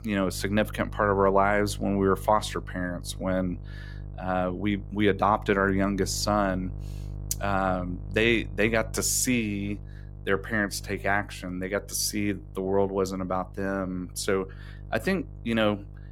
you know, a significant part of our lives when we were foster parents, when uh, we we adopted our youngest son, um, they they got to see their parents take action. They got to see the world wasn't about them. So I think, you know,